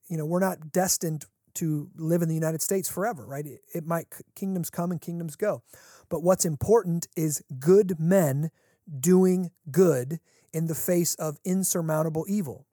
you know, we're not destined. To live in the United States forever, right? It, it might kingdoms come and kingdoms go, but what's important is good men doing good in the face of insurmountable evil.